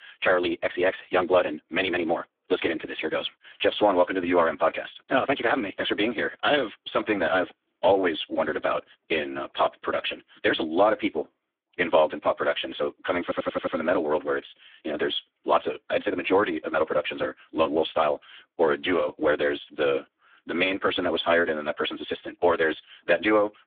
Charlie XEX, Youngblood, and many, many more. Let's get into this. Here goes. Jeff Swan, welcome to the URM podcast. Oh, thank you for having me. Thanks for being here. I have something that I've always wondered about in uh, pop production. There's a lot of people. Involved in pop production. So, coming from the metal world where it's, you know, there's lots of, I'd say the majority of metal productions are lone wolf style or a duo where there's the, the main person that was hired and then that person's assistant or there's that duo